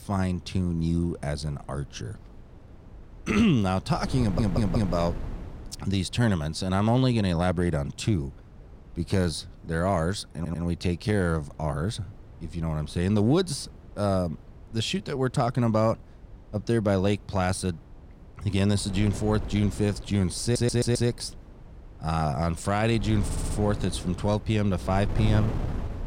fine-tune you as an archer now talking about these tournaments and i'm only going to elaborate on two because they're ours and we take care of ours if you know what i'm saying the woods um the shoot that we're talking about up there by lake placid again this is june 4th june 5th june 6th uh on friday june 4th it's from 12 p.m to 5 p.m